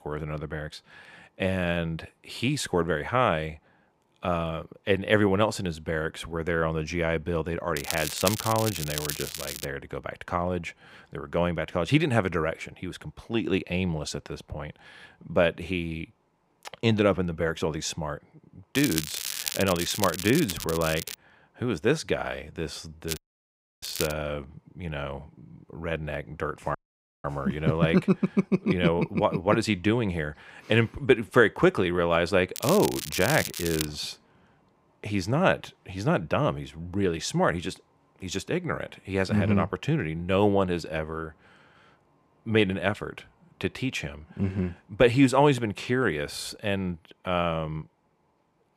in other barracks. And he scored very high. Uh, and everyone else in his barracks were there on the gi bill they'd already had some college and they were just like there to go back to college they were going back to college he didn't have a direction he was completely aimless at this point but he ended up in the barracks all these smart dudes and all these smart dudes were like who is this guy this this uh, you know redneck dirt farmer you know like you know what what is he doing here and but very quickly realized like oh jack is He's not. He's not dumb. He's really smart. He just. He's just ignorant. He hasn't mm-hmm. had an opportunity. No one has ever made an effort to teach him. Mm-hmm. But he's always been curious, and um,